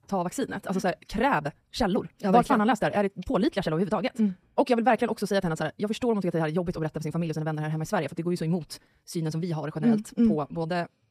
ta vaccinet, alltså mm. så här kräv källor. Ja, Var verkligen. fan han där han läste det Är det pålitliga källor överhuvudtaget? Mm. Och jag vill verkligen också säga till henne att så här, jag förstår om hon tycker att det här är jobbigt att berätta för sin familj och sina vänner här hemma i Sverige, för att det går ju så emot synen som vi har generellt mm. Mm. på både